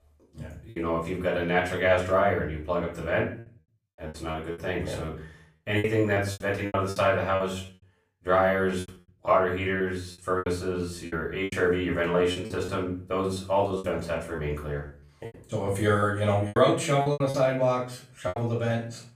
Yeah. You know, if you've got a natural gas dryer and you plug up the vent, that's not a good thing. Yeah. So anything that's venting out of the side of the house, Dryers, water heaters, furnaces, your HRV, your ventilation system—those, all those vents have to remain clear. Yeah. So if you're, you know, you're out shoveling the sidewalks, shovel the vents,